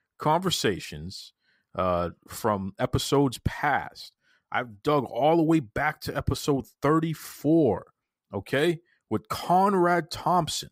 conversations uh, from episodes past i've dug all the way back to episode 34 okay with conrad